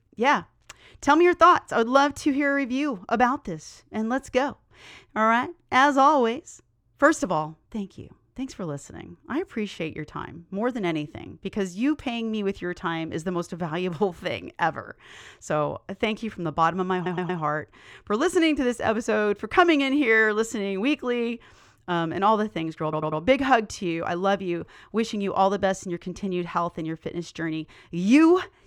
yeah tell me your thoughts i would love to hear a review about this and let's go all right as always first of all thank you Thanks for listening. I appreciate your time more than anything because you paying me with your time is the most valuable thing ever. So thank you from the bottom of my heart for listening to this episode, for coming in here listening weekly, um, and all the things, girl. Big hug to you. I love you. Wishing you all the best in your continued health and your fitness journey. You,